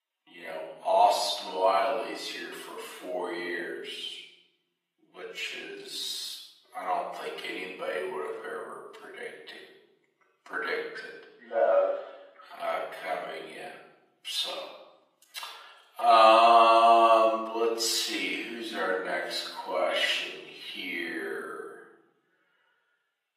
You know, Austin Wiley's here for four years, which is I don't think anybody would have ever predict- predicted predicted. No. Uh, coming in. So um let's see, who's our next question here?